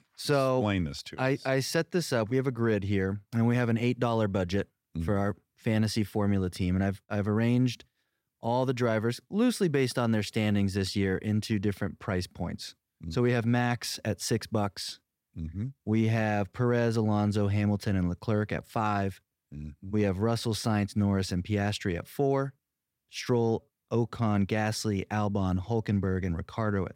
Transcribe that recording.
So explain this to. Us. I, I set this up. We have a grid here, and we have an eight dollar budget mm-hmm. for our fantasy formula team. And I've I've arranged all the drivers loosely based on their standings this year into different price points. Mm-hmm. So we have Max at six bucks. Mm-hmm. We have Perez, Alonzo, Hamilton, and Leclerc at five. Mm-hmm. We have Russell, Science, Norris, and Piastri at four. Stroll, Ocon, Gasly, Albon, Hulkenberg, and Ricardo